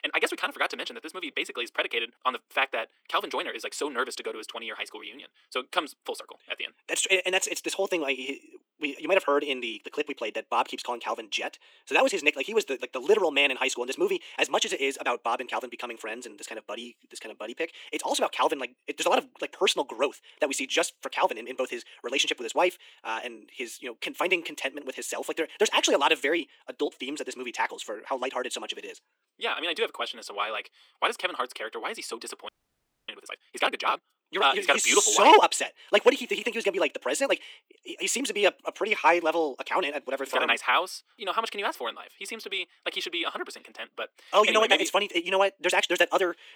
And I guess we kind of forgot to mention that this movie basically is predicated on the fact that. Calvin Joyner is like so nervous to go to his twenty-year high school reunion, so it comes full circle at the end. That's true, and that's it's this whole thing. We you might have heard in the the clip we played that Bob keeps calling Calvin Jet, so that was his nick. Like he was the like the literal man in high school. And this movie, as much as it is about Bob and Calvin becoming friends and this kind of buddy, this kind of buddy pick, it's also about Calvin. Like there's a lot of like personal growth. That we see just for Calvin in, in both his relationship with his wife uh, and his you know con- finding contentment with himself, like there there's actually a lot of very adult themes that this movie tackles for how lighthearted so much of it is. Yeah, I mean, I do have a question as to why like why does Kevin Hart's character why is he so disappointed with his life? He's got a good job. You're right. Uh, he's got he's a beautiful so wife. upset. Like, what did he did th- he think he was gonna be like the president? Like. He seems to be a a pretty high level accountant at whatever. He's got him. a nice house. You know how much can you ask for in life? He seems to be like he should be hundred percent content. But oh, anyway, you know what? Maybe- that? It's funny. It, you know what? There's actually there's that other